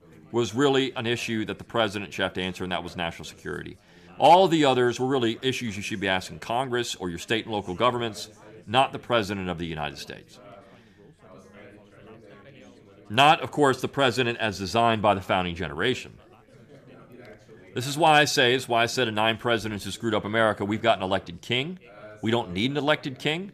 was really an issue that the president should have to answer, and that was national security. All of the others were really issues you should be asking Congress or your state and local governments, not the president of the United States. Not, of course, the president as designed by the founding generation. This is why I say, is why I said a nine presidents who screwed up America, we've got an elected king, we don't need an elected king,